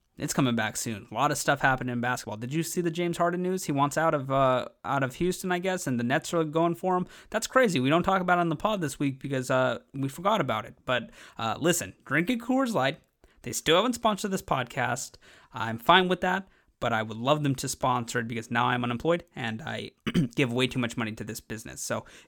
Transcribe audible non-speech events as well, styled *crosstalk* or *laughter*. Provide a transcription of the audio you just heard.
It's coming back soon. A lot of stuff happened in basketball. Did you see the James Harden news? He wants out of uh, out of Houston, I guess, and the Nets are going for him. That's crazy. We don't talk about it on the pod this week because uh, we forgot about it. But uh, listen, drink a Coors Light they still haven't sponsored this podcast i'm fine with that but i would love them to sponsor it because now i'm unemployed and i *clears throat* give way too much money to this business so